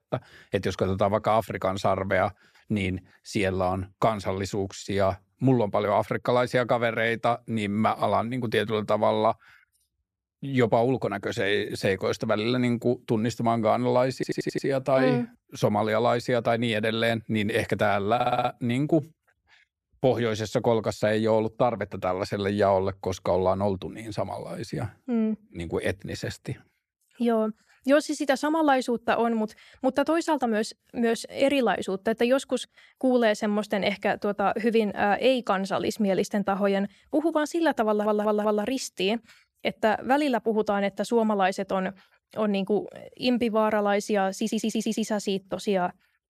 Että jos katsotaan vaikka Afrikan sarvea, niin siellä on kansallisuuksia. Mulla on paljon afrikkalaisia kavereita, niin mä alan niin kuin tietyllä tavalla jopa ulkonäköseikoista välillä niin tunnistamaan kanalaisia tai mm. somalialaisia tai niin edelleen. Niin ehkä täällä niin kuin pohjoisessa kolkassa ei ole ollut tarvetta tällaiselle jaolle, koska ollaan oltu niin samanlaisia mm. niin kuin etnisesti. Joo. jos sitä samanlaisuutta on, mutta, mutta toisaalta myös, myös, erilaisuutta, että joskus kuulee semmoisten ehkä tuota hyvin ää, ei-kansallismielisten tahojen puhuvan sillä tavalla ristiin, että välillä puhutaan, että suomalaiset on, on niin kuin impivaaralaisia, sisäsiittoisia,